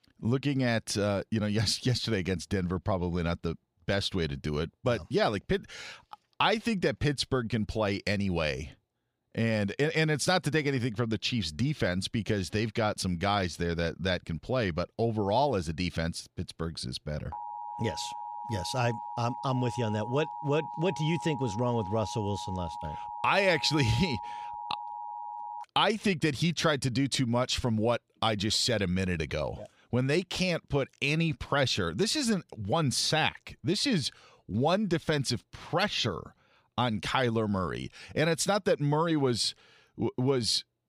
Looking at uh, you know, yes, yesterday against Denver, probably not the best way to do it, but no. yeah, like Pitt, I think that Pittsburgh can play anyway, and, and and it's not to take anything from the Chiefs' defense because they've got some guys there that that can play, but overall as a defense, Pittsburgh's is better. Yes. Yes, I I'm, I'm with you on that. What, what what do you think was wrong with Russell Wilson last night? I actually, I think that he tried to do too much. From what I just said a minute ago, yeah. when they can't put any pressure, this isn't one sack. This is one defensive pressure on Kyler Murray, and it's not that Murray was was